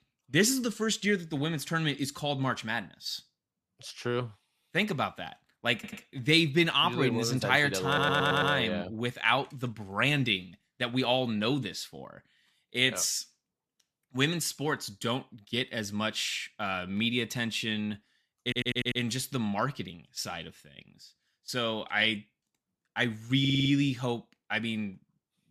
this is the first year that the women's tournament is called March Madness. It's true. Think about that. Like they've been operating really this entire NCAA, time yeah. without the branding that we all know this for. It's yeah. women's sports don't get as much uh, media attention in just the marketing side of things. So I, I really hope. I mean,